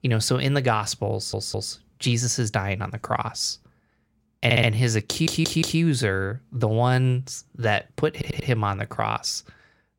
You know, so in the Gospels, Jesus is dying on the cross and his accuser the ones that put him on the cross